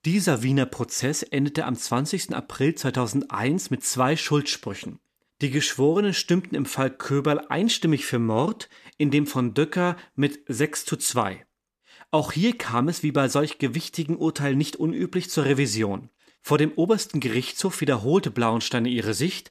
Dieser Wiener Prozess endete am 20. April 2001 mit zwei Schuldsprüchen. Die Geschworenen stimmten im Fall Köbel einstimmig für Mord, in dem von Döcker mit 6 zu 2. Auch hier kam es, wie bei solch gewichtigen Urteilen, nicht unüblich zur Revision. Vor dem obersten Gerichtshof wiederholte Blauensteiner ihre Sicht,